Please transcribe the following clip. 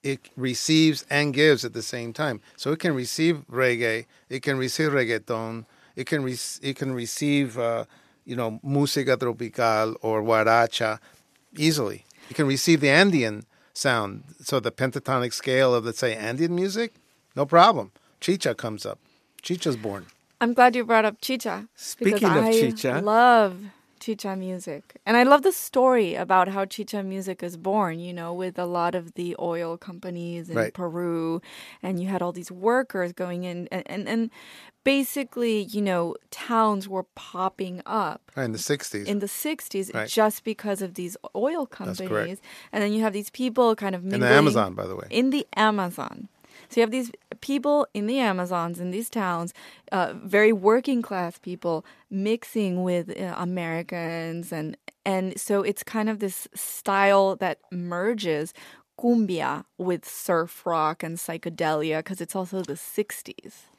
it receives and gives at the same time. So it can receive reggae, it can receive reggaeton, it can re- it can receive, uh, you know, música tropical or huaracha easily. It can receive the Andean sound. So the pentatonic scale of, let's say, Andean music, no problem. Chicha comes up. Chicha's born. I'm glad you brought up chicha. Speaking because of I chicha, love chicha music and i love the story about how chicha music is born you know with a lot of the oil companies in right. peru and you had all these workers going in and, and, and basically you know towns were popping up right, in the 60s in the 60s right. just because of these oil companies That's and then you have these people kind of in the amazon by the way in the amazon so you have these people in the amazons in these towns uh, very working class people mixing with uh, americans and and so it's kind of this style that merges cumbia with surf rock and psychedelia because it's also the 60s right